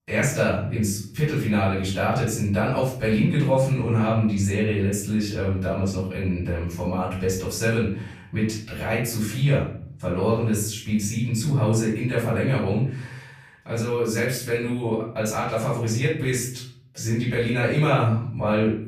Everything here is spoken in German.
erster ins Viertelfinale gestartet, sind dann auf Berlin getroffen und haben die Serie letztlich äh, damals noch in dem Format Best of Seven mit drei zu vier verloren. Das Spiel sieben zu Hause in der Verlängerung. Also selbst wenn du als Adler favorisiert bist, sind die Berliner immer mal